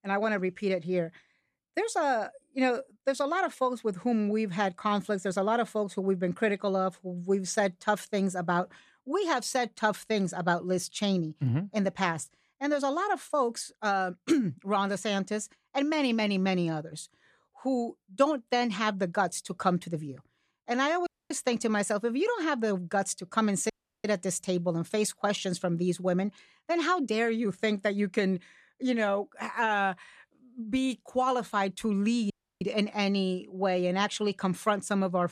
and i want to repeat it here there's a you know there's a lot of folks with whom we've had conflicts there's a lot of folks who we've been critical of who we've said tough things about we have said tough things about liz cheney mm-hmm. in the past and there's a lot of folks uh, rhonda santos and many many many others who don't then have the guts to come to the view and i always think to myself if you don't have the guts to come and sit at this table and face questions from these women then how dare you think that you can you know uh, be qualified to lead in any way and actually confront some of our